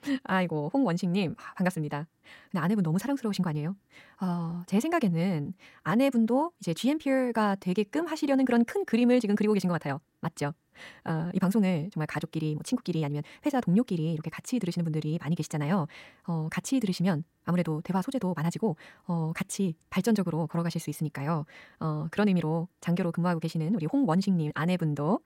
아이고, 홍원식님. 반갑습니다. 근데 아내분 너무 사랑스러우신 거 아니에요? 어, 제 생각에는 아내분도 이제 GMP가 되게끔 하시려는 그런 큰 그림을 지금 그리고 계신 것 같아요. 맞죠? 아, 이 방송을 정말 가족끼리, 뭐 친구끼리 아니면 회사 동료끼리 이렇게 같이 들으시는 분들이 많이 계시잖아요. 어, 같이 들으시면 아무래도 대화 소재도 많아지고, 어, 같이 발전적으로 걸어가실 수 있으니까요. 어, 그런 의미로 장교로 근무하고 계시는 우리 홍원식님 아내분도